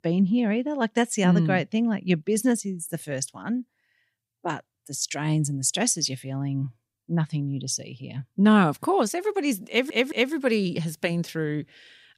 been here either like that's the other mm. great thing like your business is the first one but the strains and the stresses you're feeling nothing new to see here no of course everybody's everybody has been through